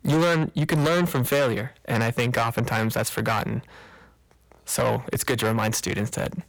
you, learn, you can learn from failure. And I think oftentimes that's forgotten. So it's good to remind students